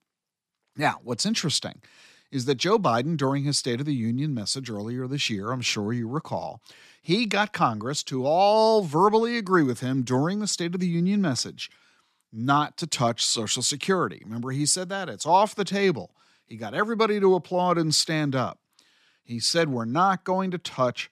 Now, what's interesting is that Joe Biden, during his State of the Union message earlier this year, I'm sure you recall, he got Congress to all verbally agree with him during the State of the Union message not to touch Social Security. Remember, he said that? It's off the table. He got everybody to applaud and stand up. He said, We're not going to touch